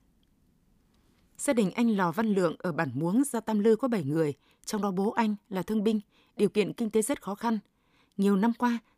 Gia đình anh Lò Văn Lượng ở Bản Muống, Gia Tam Lư có 7 người, trong đó bố anh là thương binh, điều kiện kinh tế rất khó khăn. Nhiều năm qua,